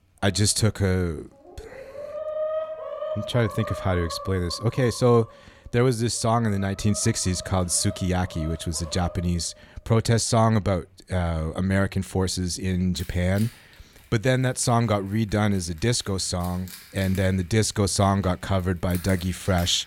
I just took a I'm trying to think of how to explain this. Okay, so there was this song in the 1960s called Sukiyaki, which was a Japanese protest song about uh, American forces in Japan. But then that song got redone as a disco song. And then the disco song got covered by Dougie Fresh